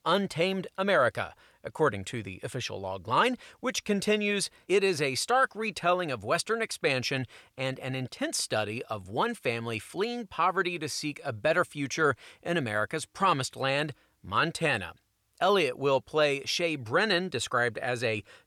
untamed America according to the official log line which continues it is a stark retelling of western expansion and an intense study of one family fleeing poverty to seek a better future in america's promised land montana elliot will play shay brennan described as a